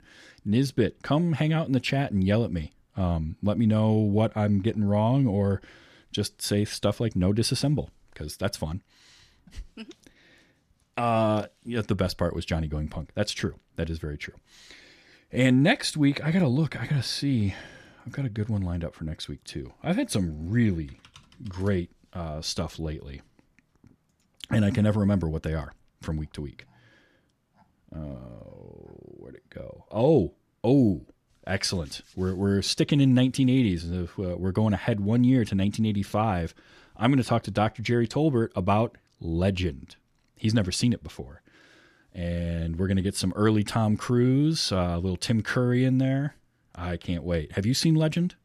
Nisbit, come hang out in the chat and yell at me. Um, let me know what I'm getting wrong or just say stuff like no disassemble because that's fun. uh, the best part was Johnny Going Punk. That's true. That is very true. And next week, I got to look, I got to see. I've got a good one lined up for next week too. I've had some really great uh, stuff lately, and I can never remember what they are from week to week. Oh, uh, where'd it go? Oh, oh, excellent. We're we're sticking in nineteen eighties. We're going ahead one year to nineteen eighty five. I'm going to talk to Dr. Jerry Tolbert about Legend. He's never seen it before, and we're going to get some early Tom Cruise, a uh, little Tim Curry in there. I can't wait. Have you seen Legend?